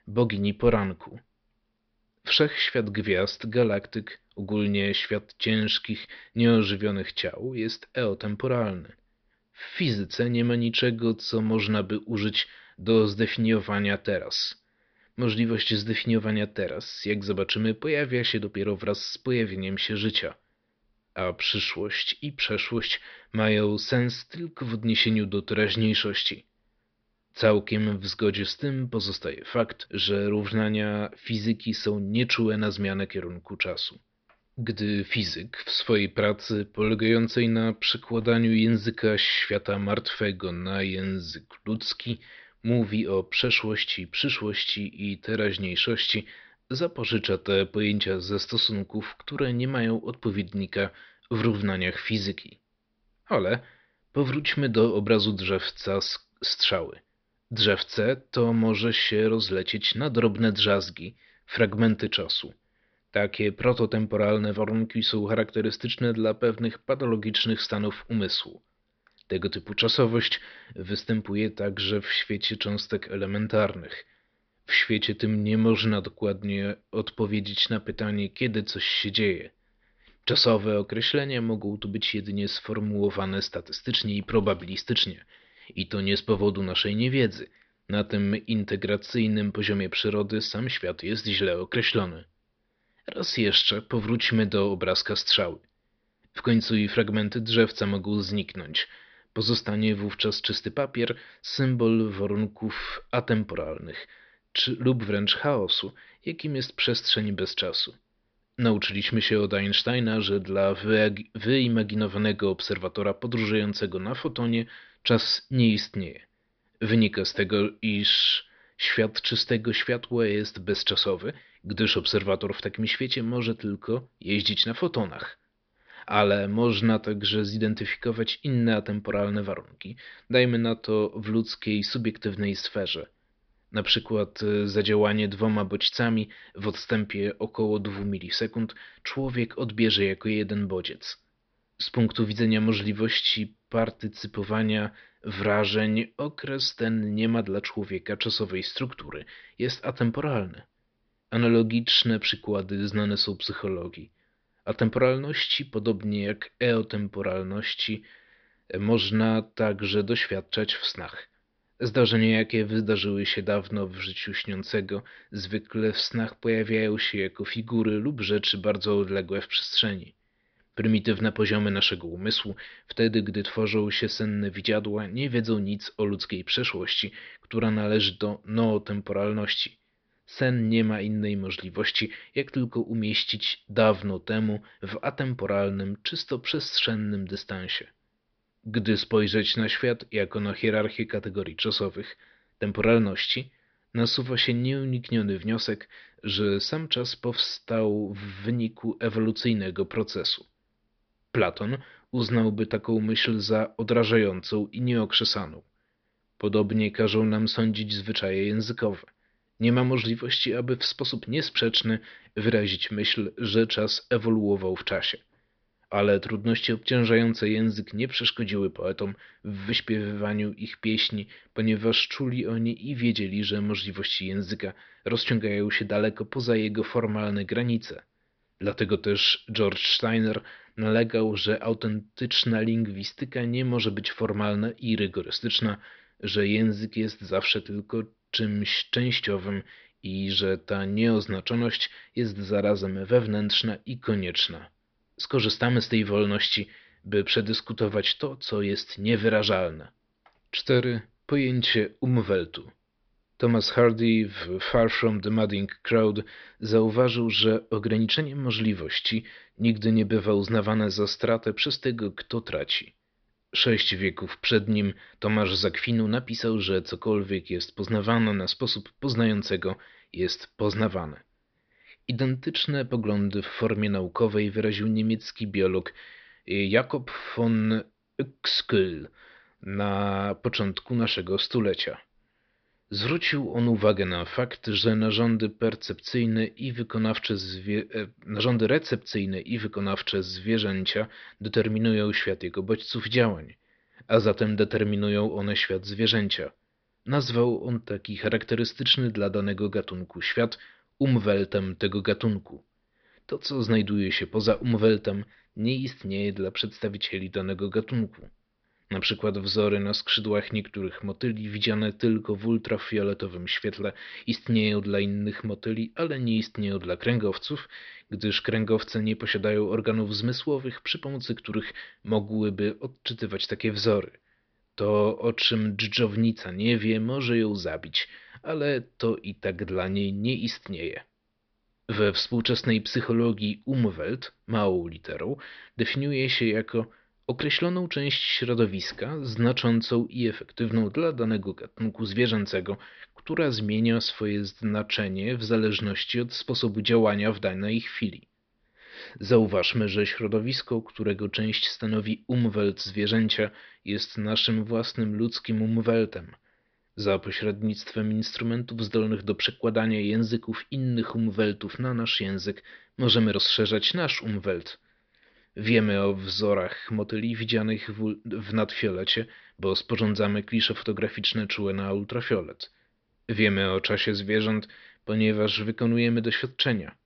bogini poranku. Wszechświat gwiazd, galaktyk, ogólnie świat ciężkich, nieożywionych ciał, jest eotemporalny. W fizyce nie ma niczego, co można by użyć do zdefiniowania teraz. Możliwość zdefiniowania teraz, jak zobaczymy, pojawia się dopiero wraz z pojawieniem się życia. A przyszłość i przeszłość mają sens tylko w odniesieniu do teraźniejszości. Całkiem w zgodzie z tym pozostaje fakt, że równania fizyki są nieczułe na zmianę kierunku czasu. Gdy fizyk w swojej pracy polegającej na przekładaniu języka świata martwego na język ludzki, mówi o przeszłości, przyszłości i teraźniejszości, zapożycza te pojęcia ze stosunków, które nie mają odpowiednika w równaniach fizyki. Ale powróćmy do obrazu drzewca z strzały. Drzewce to może się rozlecieć na drobne drzazgi, fragmenty czasu. Takie prototemporalne warunki są charakterystyczne dla pewnych patologicznych stanów umysłu. Tego typu czasowość występuje także w świecie cząstek elementarnych. W świecie tym nie można dokładnie odpowiedzieć na pytanie kiedy coś się dzieje. Czasowe określenia mogą tu być jedynie sformułowane statystycznie i probabilistycznie i to nie z powodu naszej niewiedzy. Na tym integracyjnym poziomie przyrody sam świat jest źle określony. Raz jeszcze powróćmy do obrazka strzały. W końcu i fragmenty drzewca mogą zniknąć. Pozostanie wówczas czysty papier, symbol warunków atemporalnych, czy lub wręcz chaosu, jakim jest przestrzeń bez czasu. Nauczyliśmy się od Einsteina, że dla wyagi- wyimaginowanego obserwatora podróżującego na fotonie czas nie istnieje. Wynika z tego, iż świat czystego światła jest bezczasowy Gdyż obserwator w takim świecie może tylko jeździć na fotonach. Ale można także zidentyfikować inne atemporalne warunki. Dajmy na to w ludzkiej subiektywnej sferze. Na przykład zadziałanie dwoma bodźcami w odstępie około 2 milisekund człowiek odbierze jako jeden bodziec. Z punktu widzenia możliwości partycypowania wrażeń, okres ten nie ma dla człowieka czasowej struktury. Jest atemporalny. Analogiczne przykłady znane są psychologii, a temporalności, podobnie jak eotemporalności, można także doświadczać w snach. Zdarzenia, jakie wydarzyły się dawno w życiu śniącego, zwykle w snach pojawiają się jako figury lub rzeczy bardzo odległe w przestrzeni. Prymitywne poziomy naszego umysłu, wtedy gdy tworzą się senne widziadła, nie wiedzą nic o ludzkiej przeszłości, która należy do nootemporalności. Sen nie ma innej możliwości, jak tylko umieścić dawno temu w atemporalnym, czysto przestrzennym dystansie. Gdy spojrzeć na świat jako na hierarchię kategorii czasowych,/ temporalności, nasuwa się nieunikniony wniosek, że sam czas powstał w wyniku ewolucyjnego procesu. Platon uznałby taką myśl za odrażającą i nieokrzesaną. Podobnie każą nam sądzić zwyczaje językowe nie ma możliwości, aby w sposób niesprzeczny wyrazić myśl, że czas ewoluował w czasie. Ale trudności obciążające język nie przeszkodziły poetom w wyśpiewywaniu ich pieśni, ponieważ czuli oni i wiedzieli, że możliwości języka rozciągają się daleko poza jego formalne granice. Dlatego też George Steiner nalegał, że autentyczna lingwistyka nie może być formalna i rygorystyczna, że język jest zawsze tylko czymś częściowym i że ta nieoznaczoność jest zarazem wewnętrzna i konieczna. Skorzystamy z tej wolności, by przedyskutować to, co jest niewyrażalne. 4. Pojęcie umweltu. Thomas Hardy w *Far from the Madding Crowd* zauważył, że ograniczenie możliwości nigdy nie bywa uznawane za stratę przez tego, kto traci. Sześć wieków przed nim Tomasz Zakwinu napisał, że cokolwiek jest poznawane na sposób poznającego jest poznawane. Identyczne poglądy w formie naukowej wyraził niemiecki biolog Jakob von Uxküll na początku naszego stulecia. Zwrócił on uwagę na fakt, że narządy, percepcyjne i wykonawcze zwie- e, narządy recepcyjne i wykonawcze zwierzęcia determinują świat jego bodźców działań, a zatem determinują one świat zwierzęcia. Nazwał on taki charakterystyczny dla danego gatunku świat, umweltem tego gatunku. To, co znajduje się poza umweltem, nie istnieje dla przedstawicieli danego gatunku. Na przykład, wzory na skrzydłach niektórych motyli, widziane tylko w ultrafioletowym świetle, istnieją dla innych motyli, ale nie istnieją dla kręgowców, gdyż kręgowce nie posiadają organów zmysłowych, przy pomocy których mogłyby odczytywać takie wzory. To, o czym dżdżownica nie wie, może ją zabić, ale to i tak dla niej nie istnieje. We współczesnej psychologii Umwelt, małą literą, definiuje się jako Określoną część środowiska, znaczącą i efektywną dla danego gatunku zwierzęcego, która zmienia swoje znaczenie w zależności od sposobu działania w danej chwili. Zauważmy, że środowisko, którego część stanowi umwelt zwierzęcia, jest naszym własnym ludzkim umweltem. Za pośrednictwem instrumentów zdolnych do przekładania języków innych umweltów na nasz język, możemy rozszerzać nasz umwelt. Wiemy o wzorach motyli widzianych w nadfiolecie, bo sporządzamy klisze fotograficzne czułe na ultrafiolet. Wiemy o czasie zwierząt, ponieważ wykonujemy doświadczenia.